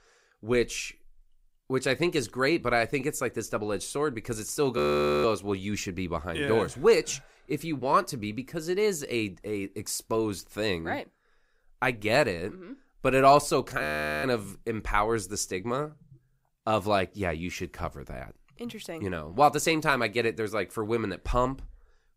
which which I think is great, but I think it's like this double edged sword because it still goes well. You should be behind yeah. doors, which if you want to be, because it is a a exposed thing. Right, I get it. Mm-hmm but it also kind of empowers the stigma of like yeah you should cover that interesting you know while well, at the same time i get it there's like for women that pump